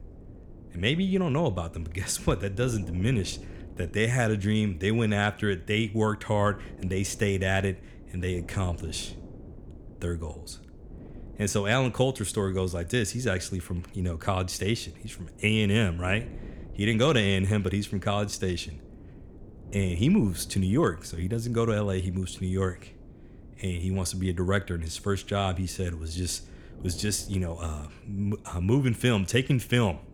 And maybe you don't know about them, but guess what? That doesn't diminish that they had a dream, they went after it, they worked hard and they stayed at it and they accomplished their goals. And so Alan Coulter's story goes like this: He's actually from you know College Station. He's from A right? He didn't go to A but he's from College Station. And he moves to New York, so he doesn't go to L.A. He moves to New York, and he wants to be a director. And his first job, he said, was just was just you know uh, moving film, taking film,